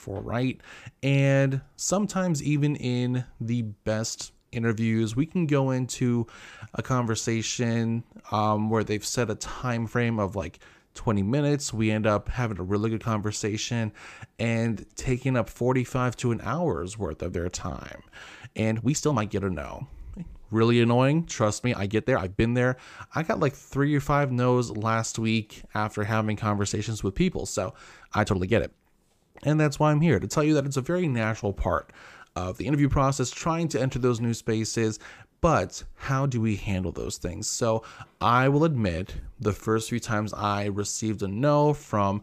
right and sometimes even in the best interviews we can go into a conversation um, where they've set a time frame of like 20 minutes we end up having a really good conversation and taking up 45 to an hour's worth of their time and we still might get a no Really annoying. Trust me, I get there. I've been there. I got like three or five no's last week after having conversations with people. So I totally get it. And that's why I'm here to tell you that it's a very natural part of the interview process trying to enter those new spaces. But how do we handle those things? So, I will admit, the first few times I received a no from